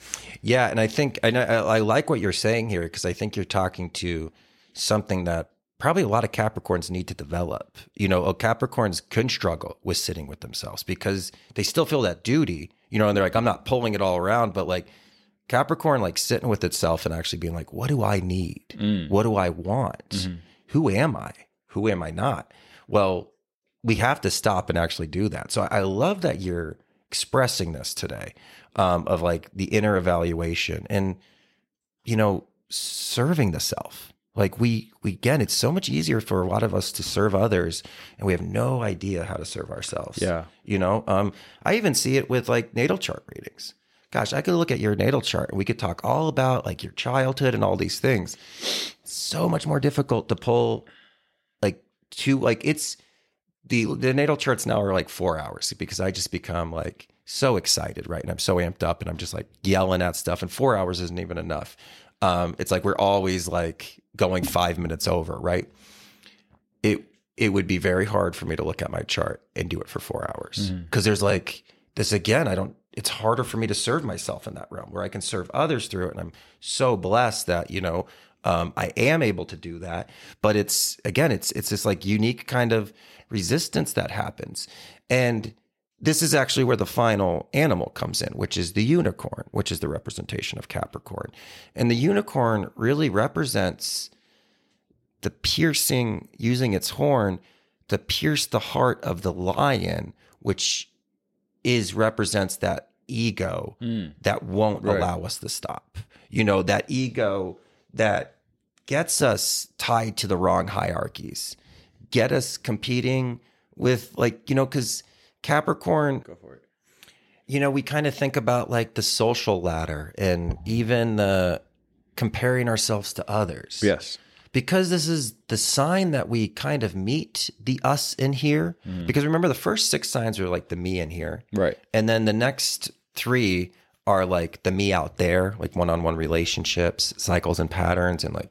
Yeah, and I think, and I, I like what you're saying here because I think you're talking to something that probably a lot of Capricorns need to develop. You know, Capricorns can struggle with sitting with themselves because they still feel that duty, you know, and they're like, "I'm not pulling it all around," but like Capricorn, like sitting with itself and actually being like, "What do I need? Mm. What do I want? Mm-hmm. Who am I? Who am I not?" Well. We have to stop and actually do that. So I love that you're expressing this today, um, of like the inner evaluation and you know serving the self. Like we we again, it's so much easier for a lot of us to serve others, and we have no idea how to serve ourselves. Yeah, you know, um, I even see it with like natal chart readings. Gosh, I could look at your natal chart and we could talk all about like your childhood and all these things. It's so much more difficult to pull, like to like it's. The, the natal charts now are like four hours because I just become like so excited, right? And I'm so amped up and I'm just like yelling at stuff. And four hours isn't even enough. Um, it's like we're always like going five minutes over, right? It, it would be very hard for me to look at my chart and do it for four hours because mm-hmm. there's like this again. I don't, it's harder for me to serve myself in that realm where I can serve others through it. And I'm so blessed that, you know. Um, i am able to do that but it's again it's it's this like unique kind of resistance that happens and this is actually where the final animal comes in which is the unicorn which is the representation of capricorn and the unicorn really represents the piercing using its horn to pierce the heart of the lion which is represents that ego mm. that won't right. allow us to stop you know that ego that gets us tied to the wrong hierarchies. get us competing with like you know because Capricorn Go for it. you know, we kind of think about like the social ladder and even the comparing ourselves to others. yes, because this is the sign that we kind of meet the us in here mm-hmm. because remember the first six signs are, like the me in here, right. and then the next three. Are like the me out there, like one-on-one relationships, cycles and patterns, and